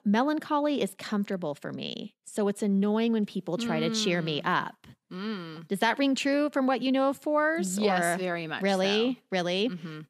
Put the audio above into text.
melancholy is comfortable for me, so it's annoying when people try mm. to cheer me up. Mm. Does that ring true from what you know of fours? Yes, or very much. Really, so. really.